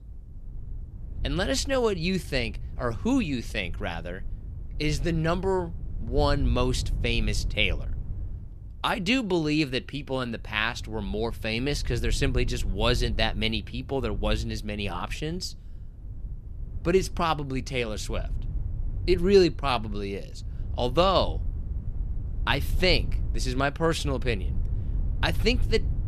And let us know what you think, or who you think, rather, is the number one most famous Taylor. I do believe that people in the past were more famous because there simply just wasn't that many people, there wasn't as many options. But it's probably Taylor Swift. It really probably is. Although, I think, this is my personal opinion, I think that